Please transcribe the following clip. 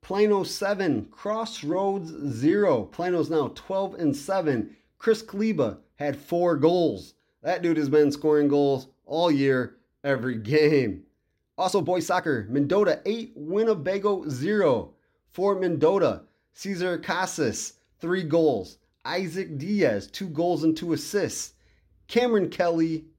Plano 7, Crossroads 0. Plano's now 12 and 7. Chris Kaliba had four goals. That dude has been scoring goals all year every game. Also Boys Soccer, Mendota 8, Winnebago 0. For Mendota, Cesar Casas, three goals. Isaac Diaz, two goals and two assists cameron kelly,